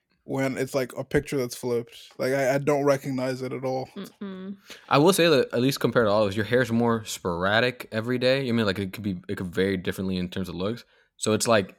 when it's like a picture that's flipped like i, I don't recognize it at all mm-hmm. i will say that at least compared to all of this, your hair is more sporadic every day i mean like it could be it could vary differently in terms of looks so it's like